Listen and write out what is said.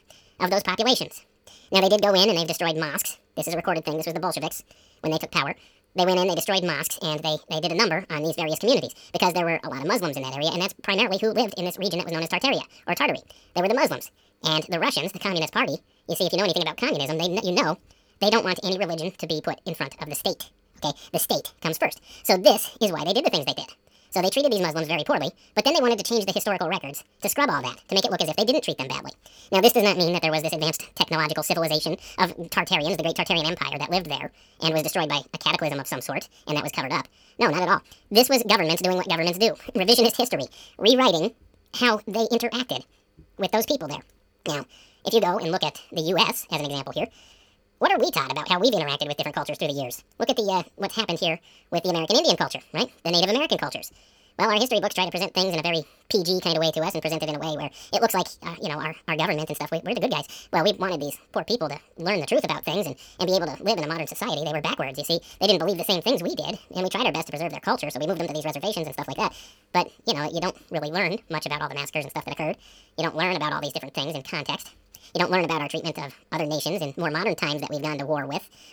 of those populations. Now, they did go in and they've destroyed mosques. This is a recorded thing. This was the Bolsheviks when they took power they went in they destroyed mosques and they, they did a number on these various communities because there were a lot of muslims in that area and that's primarily who lived in this region that was known as tartaria or tartary they were the muslims and the russians the communist party you see if you know anything about communism they know, you know they don't want any religion to be put in front of the state okay the state Comes first. So, this is why they did the things they did. So, they treated these Muslims very poorly, but then they wanted to change the historical records to scrub all that, to make it look as if they didn't treat them badly. Now, this does not mean that there was this advanced technological civilization of Tartarians, the great Tartarian Empire that lived there and was destroyed by a cataclysm of some sort and that was covered up. No, not at all this was governments doing what governments do revisionist history rewriting how they interacted with those people there now if you go and look at the us as an example here what are we taught about how we've interacted with different cultures through the years look at the uh, what's happened here with the american indian culture right the native american cultures well, our history books try to present things in a very PG kind of way to us and present it in a way where it looks like, uh, you know, our, our government and stuff, we, we're the good guys. Well, we wanted these poor people to learn the truth about things and, and be able to live in a modern society. They were backwards, you see. They didn't believe the same things we did, and we tried our best to preserve their culture, so we moved them to these reservations and stuff like that. But. You know, you don't really learn much about all the massacres and stuff that occurred. You don't learn about all these different things in context. You don't learn about our treatment of other nations in more modern times that we've gone to war with